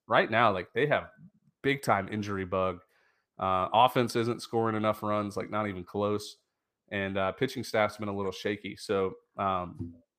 right now, like they have big time injury bug, uh, offense isn't scoring enough runs, like not even close, and uh, pitching staff's been a little shaky. So um,